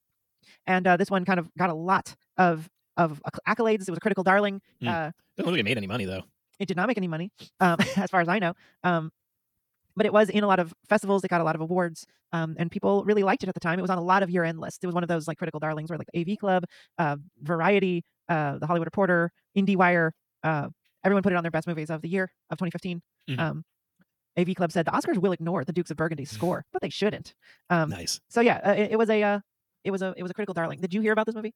And uh, this one kind of got a lot of of acc- accolades. It was a critical darling. Mm. Uh, Doesn't look like it made any money, though. It did not make any money, um, as far as I know. Um, but it was in a lot of festivals. It got a lot of awards, um, and people really liked it at the time. It was on a lot of year-end lists. It was one of those like critical darlings, where like the AV Club, uh, Variety. Uh, the hollywood reporter indiewire uh, everyone put it on their best movies of the year of 2015 mm-hmm. um, av club said the oscars will ignore the dukes of burgundy's score but they shouldn't um, nice so yeah uh, it, it was a uh, it was a it was a critical darling did you hear about this movie